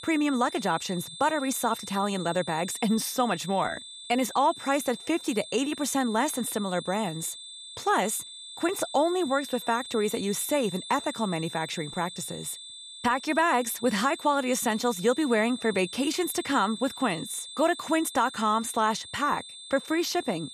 premium luggage options, buttery soft Italian leather bags, and so much more. And is all priced at 50 to 80% less than similar brands. Plus, Quince only works with factories that use safe and ethical manufacturing practices. Pack your bags with high-quality essentials you'll be wearing for vacations to come with Quince. Go to quince.com/pack for free shipping